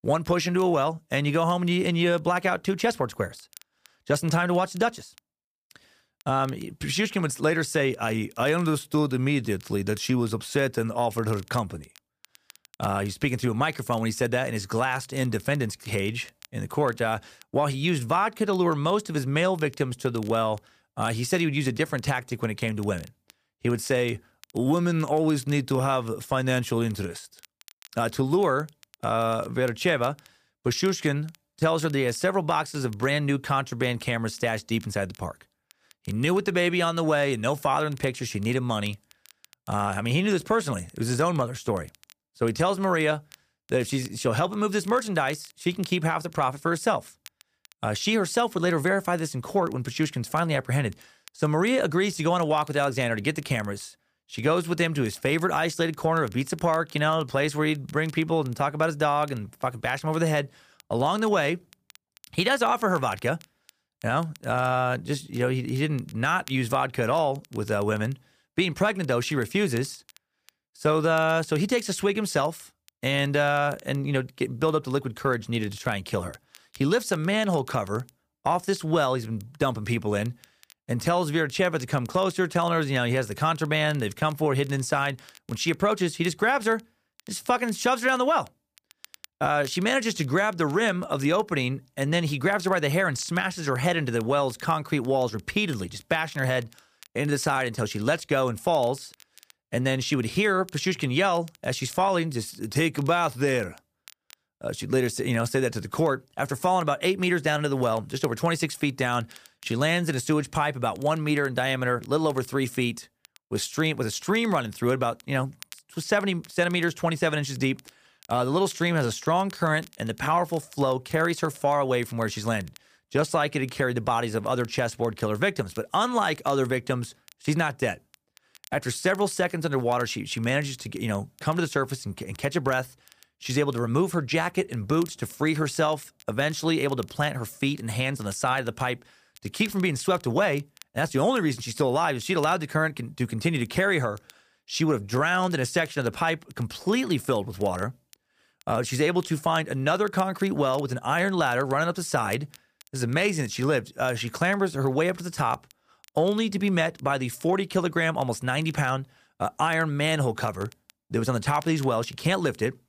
one push into a well, and you go home and you, and you black out two chessboard squares, just in time to watch the Duchess. Um, Pashushkin would later say, I, I understood immediately that she was upset and offered her company. Uh, he was speaking through a microphone when he said that in his glassed in defendant's cage in the court. Uh, while he used vodka to lure most of his male victims to the well, uh, he said he would use a different tactic when it came to women. He would say, Women always need to have financial interest. Uh, to lure uh, Veracheva, Bashushkin tells her that he has several boxes of brand new contraband cameras stashed deep inside the park. He knew with the baby on the way and no father in the picture, she needed money. Uh, I mean, he knew this personally, it was his own mother's story. So he tells Maria that if she's, she'll help him move this merchandise, she can keep half the profit for herself. Uh, she herself would later verify this in court when Pachushkin's finally apprehended. So Maria agrees to go on a walk with Alexander to get the cameras. She goes with him to his favorite isolated corner of Pizza Park, you know, the place where he'd bring people and talk about his dog and fucking bash him over the head. Along the way, he does offer her vodka. You know, uh just, you know, he, he didn't not use vodka at all with uh, women. Being pregnant, though, she refuses. So the, so he takes a swig himself and uh, and you know get, build up the liquid courage needed to try and kill her. He lifts a manhole cover off this well. He's been dumping people in and tells Vera Cheva to come closer, telling her you know he has the contraband they've come for hidden inside. When she approaches, he just grabs her, just fucking shoves her down the well. Uh, she manages to grab the rim of the opening, and then he grabs her by the hair and smashes her head into the well's concrete walls repeatedly, just bashing her head into the side until she lets go and falls. And then she would hear Pashushkin yell as she's falling. Just take a bath there. Uh, she'd later, say, you know, say that to the court. After falling about eight meters down into the well, just over twenty-six feet down, she lands in a sewage pipe about one meter in diameter, a little over three feet, with stream with a stream running through it. About you know seventy centimeters, twenty-seven inches deep. Uh, the little stream has a strong current, and the powerful flow carries her far away from where she's landed. Just like it had carried the bodies of other chessboard killer victims, but unlike other victims, she's not dead. After several seconds underwater, she, she manages to, get, you know, come to the surface and, and catch a breath. She's able to remove her jacket and boots to free herself, eventually able to plant her feet and hands on the side of the pipe to keep from being swept away. And that's the only reason she's still alive. If she'd allowed the current can, to continue to carry her, she would have drowned in a section of the pipe completely filled with water. Uh, she's able to find another concrete well with an iron ladder running up the side. It's amazing that she lived. Uh, she clambers her way up to the top. Only to be met by the 40 kilogram, almost 90 pound uh, iron manhole cover that was on the top of these wells. She can't lift it